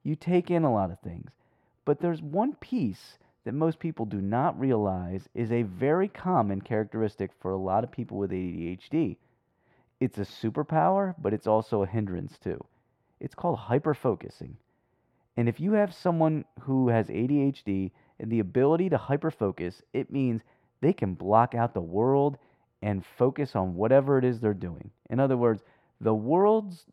you take in a lot of things but there's one piece that most people do not realize is a very common characteristic for a lot of people with ADHD it's a superpower but it's also a hindrance too it's called hyperfocusing and if you have someone who has ADHD and the ability to hyperfocus it means they can block out the world and focus on whatever it is they're doing in other words the world's